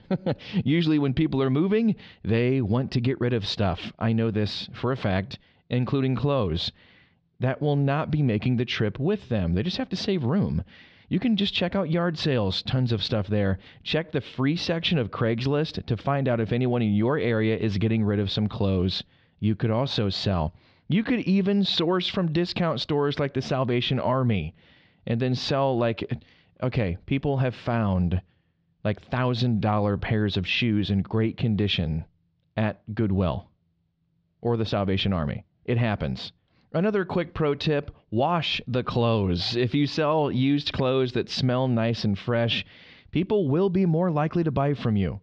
Usually, when people are moving, they want to get rid of stuff. I know this for a fact, including clothes. That will not be making the trip with them. They just have to save room. You can just check out yard sales, tons of stuff there. Check the free section of Craigslist to find out if anyone in your area is getting rid of some clothes you could also sell. You could even source from discount stores like the Salvation Army and then sell like. Okay, people have found like $1,000 pairs of shoes in great condition at Goodwill or the Salvation Army. It happens. Another quick pro tip wash the clothes. If you sell used clothes that smell nice and fresh, people will be more likely to buy from you.